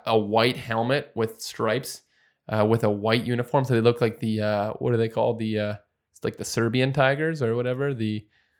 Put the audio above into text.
a white helmet with stripes, uh, with a white uniform, so they look like the uh, what do they call the uh, it's like the Serbian Tigers or whatever the